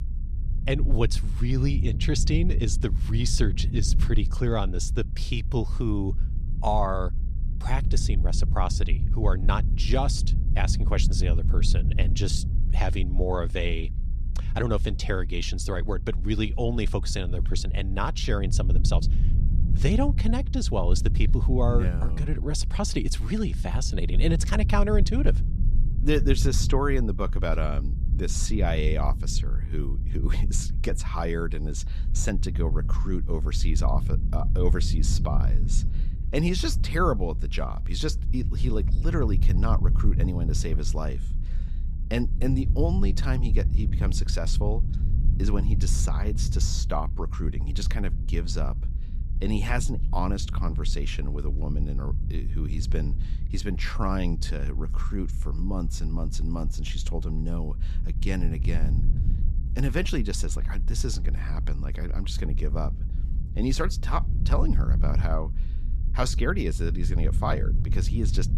And what's really interesting is the research is pretty clear on this. The people who are practicing reciprocity, who are not just asking questions to the other person and just having more of a I don't know if interrogation is the right word, but really only focusing on the other person and not sharing some of themselves they don't connect as well as the people who are no. are good at reciprocity it's really fascinating and it's kind of counterintuitive there, there's this story in the book about um this CIA officer who, who is, gets hired and is sent to go recruit overseas off, uh, overseas spies and he's just terrible at the job he's just he, he like literally cannot recruit anyone to save his life and and the only time he get he becomes successful is when he decides to stop recruiting he just kind of gives up and he has an honest conversation with a woman in a, who he's been, he's been trying to recruit for months and months and months and she's told him no again and again and eventually he just says like this isn't going to happen like I, i'm just going to give up and he starts ta- telling her about how how scared he is that he's going to get fired because he is just